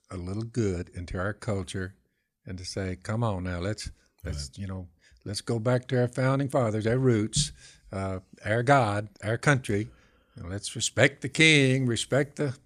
a little good into our culture and to say, "Come on now, let's." Let's, right. you know, let's go back to our founding fathers, our roots, uh, our God, our country. Let's respect the king, respect the